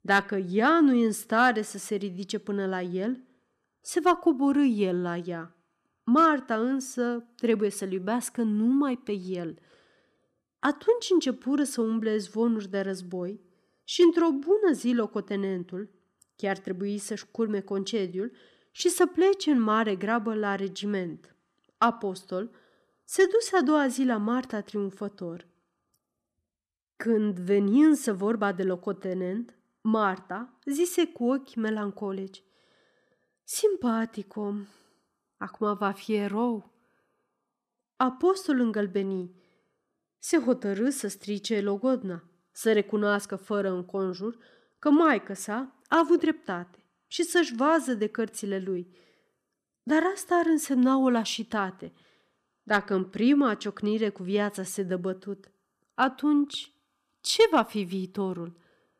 Dacă ea nu e în stare să se ridice până la el, se va coborâ el la ea. Marta însă trebuie să-l iubească numai pe el. Atunci începură să umble zvonuri de război și într-o bună zi locotenentul, chiar trebuie să-și curme concediul și să plece în mare grabă la regiment. Apostol se duse a doua zi la Marta triumfător. Când veni însă vorba de locotenent, Marta zise cu ochi melancolici. Simpatic, om, acum va fi erou. Apostolul îngălbenit se hotărâ să strice logodna, să recunoască fără înconjur că maică sa a avut dreptate și să-și vază de cărțile lui. Dar asta ar însemna o lașitate. Dacă în prima ciocnire cu viața se dă bătut, atunci ce va fi viitorul?